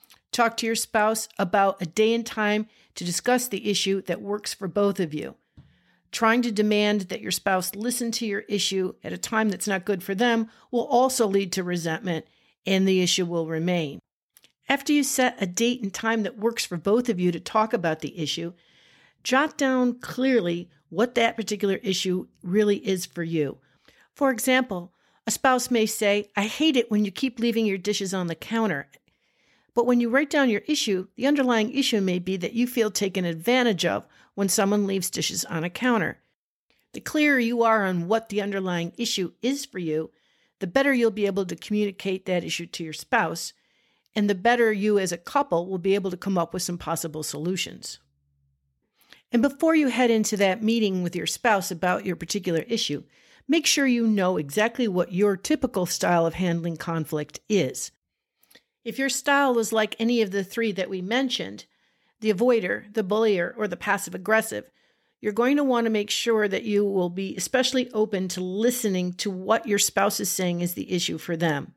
Talk to your spouse about a day and time to discuss the issue that works for both of you. Trying to demand that your spouse listen to your issue at a time that's not good for them will also lead to resentment and the issue will remain. After you set a date and time that works for both of you to talk about the issue, Jot down clearly what that particular issue really is for you. For example, a spouse may say, I hate it when you keep leaving your dishes on the counter. But when you write down your issue, the underlying issue may be that you feel taken advantage of when someone leaves dishes on a counter. The clearer you are on what the underlying issue is for you, the better you'll be able to communicate that issue to your spouse, and the better you as a couple will be able to come up with some possible solutions. And before you head into that meeting with your spouse about your particular issue, make sure you know exactly what your typical style of handling conflict is. If your style is like any of the three that we mentioned the avoider, the bullier, or the passive aggressive you're going to want to make sure that you will be especially open to listening to what your spouse is saying is the issue for them.